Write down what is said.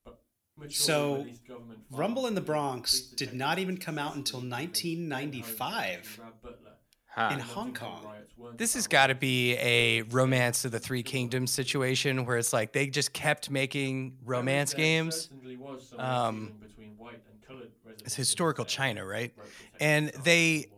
So Rumble in the Bronx did not even come out until nineteen ninety five huh. in Hong Kong. This has got to be a Romance of the Three Kingdoms situation where it's like they just kept making romance games. Um, it's historical China, right? And they